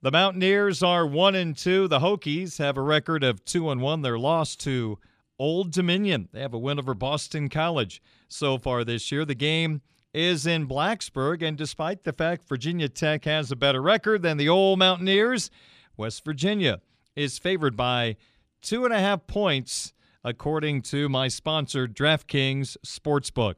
The Mountaineers are 1 and 2. The Hokies have a record of 2 and 1. They are lost to Old Dominion. They have a win over Boston College so far this year. The game is in Blacksburg and despite the fact Virginia Tech has a better record than the old Mountaineers, West Virginia is favored by two and a half points, according to my sponsor DraftKings Sportsbook.